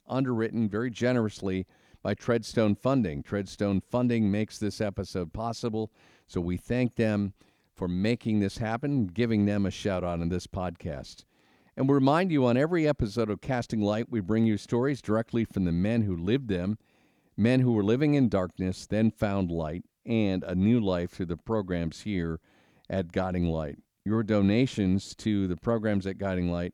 underwritten very generously by Treadstone Funding. Treadstone Funding makes this episode possible. So we thank them for making this happen, giving them a shout out in this podcast. And we remind you on every episode of Casting Light, we bring you stories directly from the men who lived them, men who were living in darkness, then found light and a new life through the programs here at Guiding Light. Your donations to the programs at Guiding